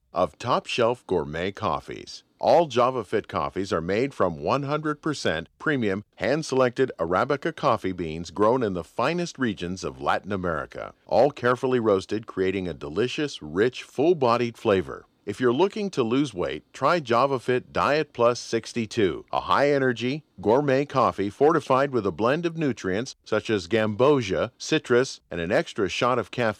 of top-shelf gourmet coffees all Java Fit coffees are made from 100% premium, hand selected Arabica coffee beans grown in the finest regions of Latin America, all carefully roasted, creating a delicious, rich, full bodied flavor. If you're looking to lose weight, try JavaFit Diet Plus 62, a high energy, gourmet coffee fortified with a blend of nutrients such as Gambogia, citrus, and an extra shot of